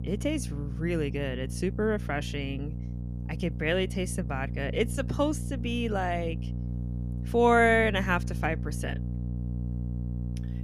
it tastes really good. It's super refreshing. I could barely taste the vodka. It's supposed to be like four and a half to five percent.